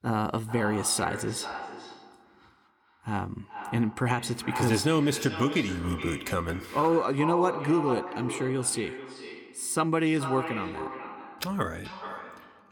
uh, of various sizes. Um, and perhaps it's because. Because there's of, no Mr. Boogity reboot coming. Oh, you know what? Google it. I'm sure you'll see. Somebody is working on that. All right